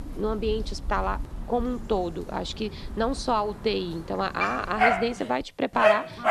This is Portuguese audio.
no ambiente hospitalar como um todo. Acho que não só a UTI. Então, a, a residência vai te preparar